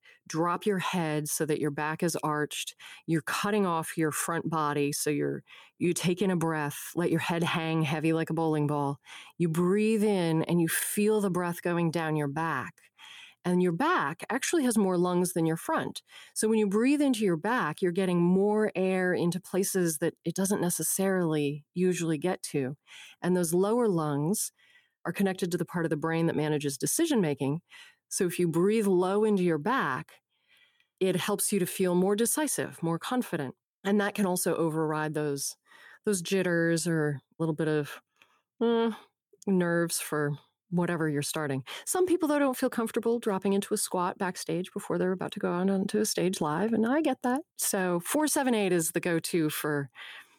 drop your head so that your back is arched, you're cutting off your front body so you're you take in a breath, let your head hang heavy like a bowling ball. you breathe in and you feel the breath going down your back. And your back actually has more lungs than your front. So when you breathe into your back, you're getting more air into places that it doesn't necessarily usually get to. And those lower lungs are connected to the part of the brain that manages decision making. So if you breathe low into your back, it helps you to feel more decisive, more confident. And that can also override those, those jitters or a little bit of uh, nerves for. Whatever you're starting. Some people, though, don't feel comfortable dropping into a squat backstage before they're about to go on onto a stage live. And I get that. So 478 is the go to for